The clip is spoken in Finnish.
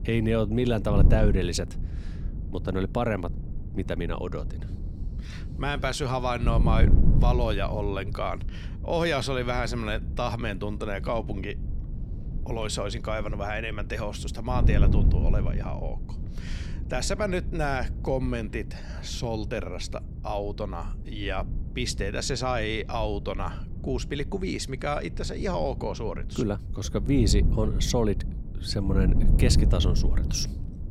Ei ne ole millään tavalla täydelliset, mutta ne oli paremmat, mitä minä odotin. Mä en päässyt havainnoimaan valoja ollenkaan. Ohjaus oli vähän semmoinen tahmeen tuntuneen ja kaupunkioloissa olisin kaivannut vähän enemmän tehostusta. Maantiellä tuntuu oleva ihan ok. Tässäpä nyt nämä kommentit Solterrasta autona ja pisteitä se sai autona 6,5, mikä on itseasiassa ihan ok suoritus. Kyllä, koska 5 on solid, semmoinen keskitason suoritus.